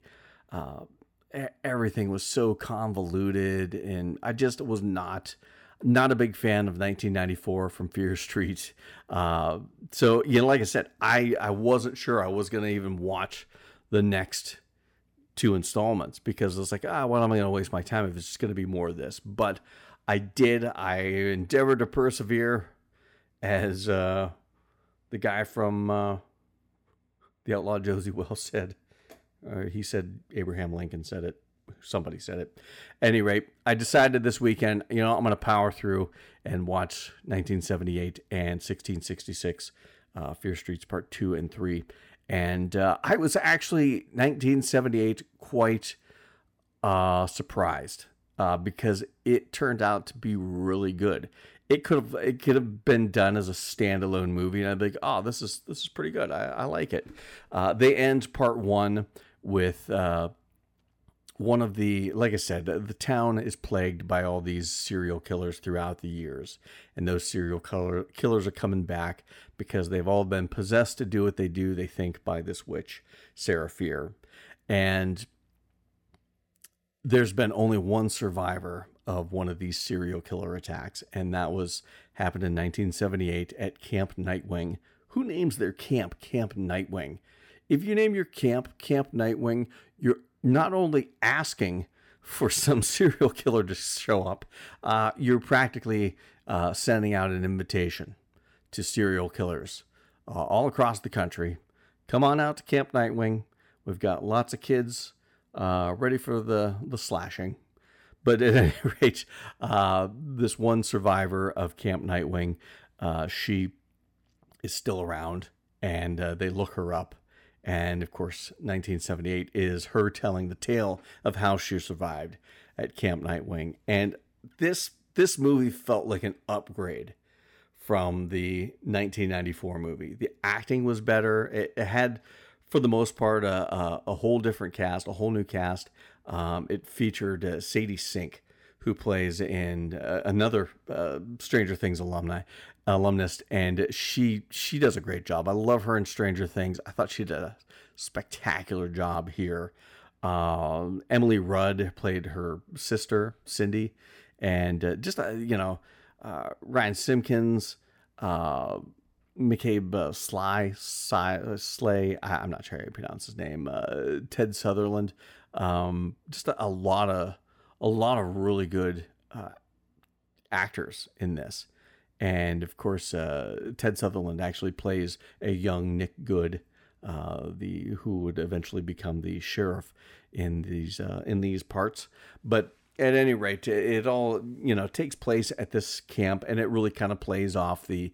uh, everything was so convoluted. And I just was not not a big fan of 1994 from Fear Street. Uh, so you know, like I said, I, I wasn't sure I was going to even watch the next two installments because it was like, ah, what well, am I going to waste my time if it's going to be more of this? But i did i endeavored to persevere as uh, the guy from uh, the outlaw josie wells said uh, he said abraham lincoln said it somebody said it rate, anyway, i decided this weekend you know i'm going to power through and watch 1978 and 1666 uh, fear streets part 2 II and 3 and uh, i was actually 1978 quite uh, surprised uh, because it turned out to be really good, it could have it could have been done as a standalone movie, and I'd be like, "Oh, this is this is pretty good. I, I like it." Uh, they end part one with uh, one of the like I said, the, the town is plagued by all these serial killers throughout the years, and those serial color, killers are coming back because they've all been possessed to do what they do. They think by this witch, Sarah Fear. and. There's been only one survivor of one of these serial killer attacks, and that was happened in 1978 at Camp Nightwing. Who names their camp Camp Nightwing? If you name your camp Camp Nightwing, you're not only asking for some serial killer to show up, uh, you're practically uh, sending out an invitation to serial killers uh, all across the country come on out to Camp Nightwing. We've got lots of kids uh ready for the the slashing but at any rate uh this one survivor of camp nightwing uh she is still around and uh, they look her up and of course 1978 is her telling the tale of how she survived at camp nightwing and this this movie felt like an upgrade from the 1994 movie the acting was better it, it had for the most part, uh, uh, a whole different cast, a whole new cast. Um, it featured uh, Sadie Sink, who plays in uh, another uh, Stranger Things alumni alumnist, and she she does a great job. I love her in Stranger Things. I thought she did a spectacular job here. Uh, Emily Rudd played her sister Cindy, and uh, just uh, you know, uh, Ryan Simkins. Uh, McCabe uh, Sly, Sly, Sly, I'm not sure how you pronounce his name, uh, Ted Sutherland. Um, just a, a lot of, a lot of really good, uh, actors in this. And of course, uh, Ted Sutherland actually plays a young Nick Good, uh, the, who would eventually become the sheriff in these, uh, in these parts. But, At any rate, it all you know takes place at this camp, and it really kind of plays off the